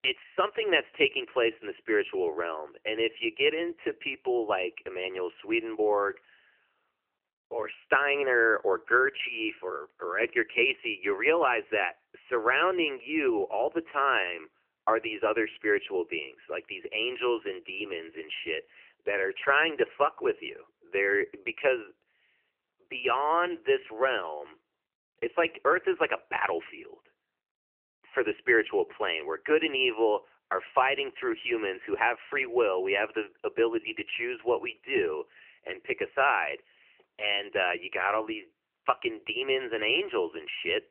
It's something that's taking place in the spiritual realm. And if you get into people like Emanuel Swedenborg, or Steiner, or Gerchief, or, or Edgar Casey, you realize that surrounding you all the time are these other spiritual beings, like these angels and demons and shit, that are trying to fuck with you. they because beyond this realm, it's like Earth is like a battlefield for the spiritual plane, where good and evil are fighting through humans who have free will. We have the ability to choose what we do and pick a side. And uh, you got all these fucking demons and angels and shit